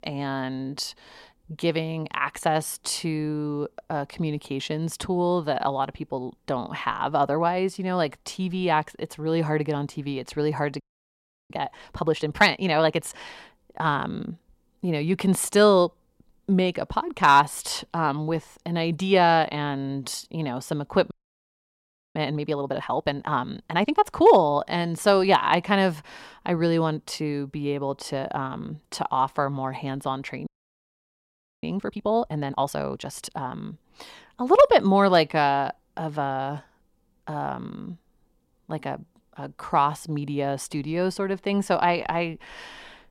and giving access to a communications tool that a lot of people don't have otherwise you know like tv ac- it's really hard to get on tv it's really hard to get published in print you know like it's um you know you can still Make a podcast um with an idea and you know some equipment and maybe a little bit of help and um and I think that's cool and so yeah i kind of i really want to be able to um to offer more hands on training for people and then also just um a little bit more like a of a um like a a cross media studio sort of thing so i i